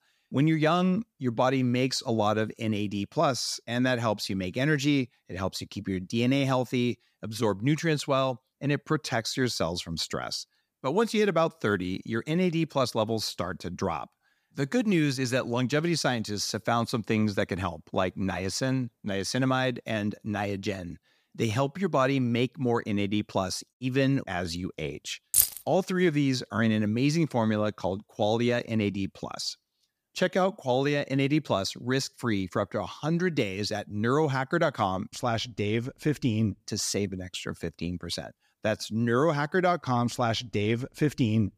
When you're young, your body makes a lot of NAD plus, and that helps you make energy. It helps you keep your DNA healthy, absorb nutrients well, and it protects your cells from stress. But once you hit about 30, your NAD plus levels start to drop. The good news is that longevity scientists have found some things that can help, like niacin, niacinamide, and niagen. They help your body make more NAD plus even as you age. All three of these are in an amazing formula called Qualia NAD+. Check out Qualia NAD+, plus risk-free, for up to 100 days at neurohacker.com slash dave15 to save an extra 15%. That's neurohacker.com slash dave15,